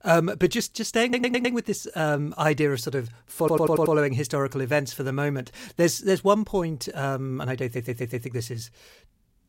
but just just staying with this um, idea of sort of following historical events for the moment there's there's one point um, and i don't think this is